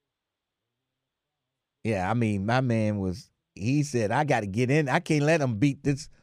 Yeah, I mean, my man was, he said, I got to get in. I can't let him beat this